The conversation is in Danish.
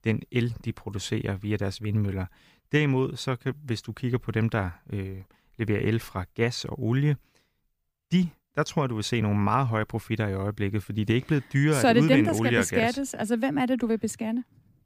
den el, de producerer via deres vindmøller. Derimod, så kan hvis du kigger på dem, der øh, leverer el fra gas og olie, de, der tror jeg, du vil se nogle meget høje profiter i øjeblikket, fordi det er ikke er blevet dyrere at udvinde olie og gas. Så er det dem, der skal beskattes. Altså, hvem er det, du vil beskære?